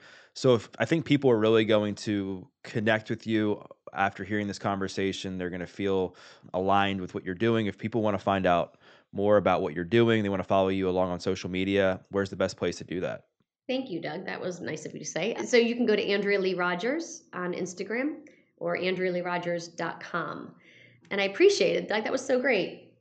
So if, I think people are really going to connect with you after hearing this conversation. They're going to feel aligned with what you're doing. If people want to find out more about what you're doing, they want to follow you along on social media. Where's the best place to do that? Thank you, Doug. That was nice of you to say. And so, you can go to Andrea Lee Rogers on Instagram or AndreaLeeRogers.com. And I appreciate it, Doug. Like, that was so great.